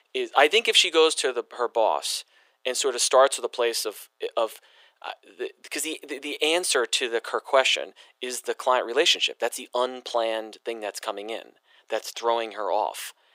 is. I think if she goes to the her boss and sort of starts with a place of of because uh, the, the, the, the answer to the her question is the client relationship that's the unplanned thing that's coming in that's throwing her off